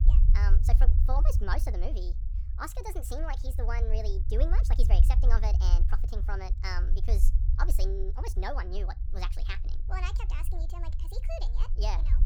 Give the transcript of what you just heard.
yeah um so for for almost most of the movie Oscar doesn't seem like he's the one really doing much like he's very accepting of it and profiting from it um because obviously n- almost no one knew what was actually happening Well and I kept asking you Tim like has he clued in yet? Yeah you know